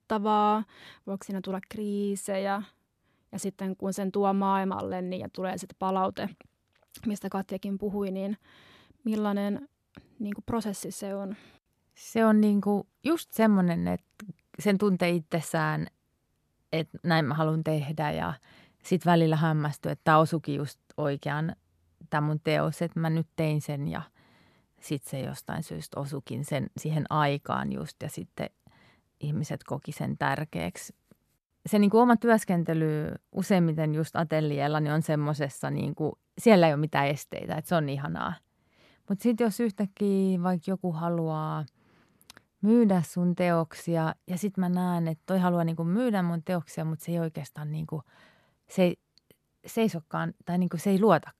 Voiko siinä tulla kriisejä? Ja sitten kun sen tuo maailmalle ja niin tulee sitten palaute, mistä Katjakin puhui, niin millainen niin kuin prosessi se on? Se on niin kuin just semmoinen, että sen tuntee itsessään, että näin mä haluan tehdä ja sitten välillä hämmästyi, että tämä osukin just oikean tämä mun teos, että mä nyt tein sen ja sitten se jostain syystä osukin sen, siihen aikaan just ja sitten ihmiset koki sen tärkeäksi. Se niinku oma työskentely useimmiten just ateljeella, niin on semmoisessa niin siellä ei ole mitään esteitä, että se on ihanaa. Mutta sitten jos yhtäkkiä vaikka joku haluaa myydä sun teoksia ja sitten mä näen, että toi haluaa niinku myydä mun teoksia, mutta se ei oikeastaan niin se ei tai niin se ei